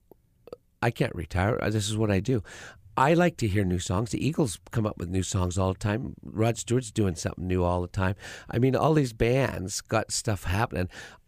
I can't retire. This is what I do." I like to hear new songs. The Eagles come up with new songs all the time. Rod Stewart's doing something new all the time. I mean, all these bands got stuff happening.